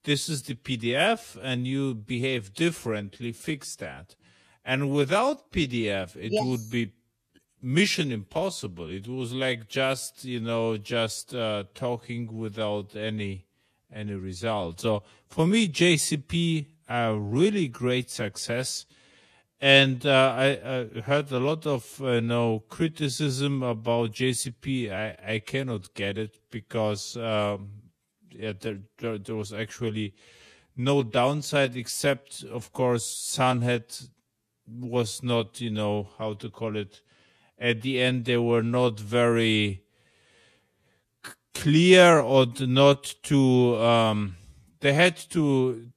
this is the PDF, and you behave differently. Fix that, and without PDF, it yes. would be mission impossible. It was like just you know just uh, talking without any any result. So for me, JCP a uh, really great success, and uh, I, I heard a lot of uh, you know criticism about JCP. I, I cannot get it because um, yeah, there, there was actually no downside except, of course, Sunhead was not you know how to call it at the end. They were not very c- clear or not to. Um, they had to,